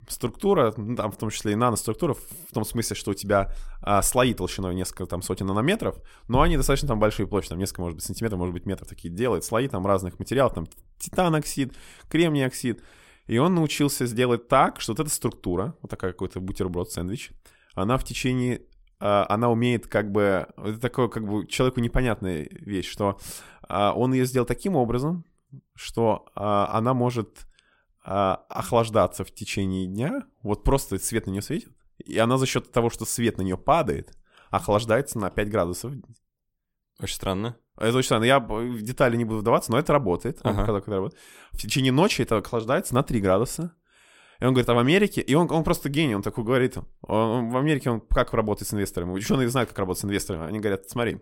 структура, ну, там в том числе и наноструктура, в том смысле, что у тебя э, слои толщиной несколько там сотен нанометров, но они достаточно там большие площадь, там несколько может быть сантиметров, может быть метров такие делают, слои там разных материалов, там титаноксид, оксид. И он научился сделать так, что вот эта структура, вот такая какой-то бутерброд-сэндвич, она в течение, э, она умеет как бы, это такое как бы человеку непонятная вещь, что э, он ее сделал таким образом, что а, она может а, охлаждаться в течение дня, вот просто свет на нее светит. И она за счет того, что свет на нее падает, охлаждается на 5 градусов. Очень странно. Это очень странно. Я в детали не буду вдаваться, но это работает. Ага. Он как это работает. В течение ночи это охлаждается на 3 градуса. И он говорит: а в Америке? И он, он просто гений, он такой говорит: он, он, В Америке он как работает с инвесторами. Ученые знают, как работать с инвесторами. Они говорят, смотри,